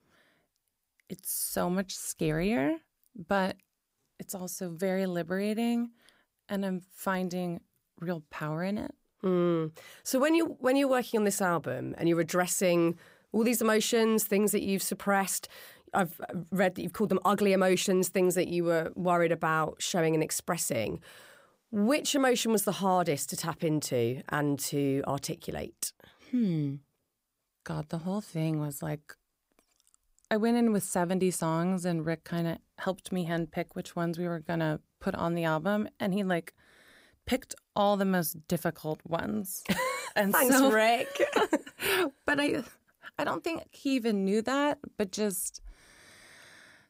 it's so much scarier but it's also very liberating and i'm finding real power in it mm. so when you when you're working on this album and you're addressing all these emotions things that you've suppressed I've read that you've called them ugly emotions, things that you were worried about showing and expressing. Which emotion was the hardest to tap into and to articulate? Hmm. God, the whole thing was like I went in with seventy songs and Rick kinda helped me handpick which ones we were gonna put on the album and he like picked all the most difficult ones. And Thanks, so, Rick. but I I don't think he even knew that, but just